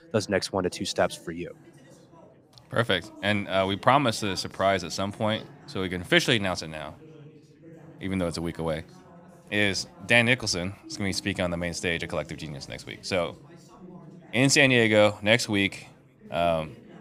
those next one to two steps for you. Perfect. And uh, we promised a surprise at some point so we can officially announce it now, even though it's a week away, is Dan Nicholson is gonna be speaking on the main stage at Collective Genius next week. So in San Diego next week, um,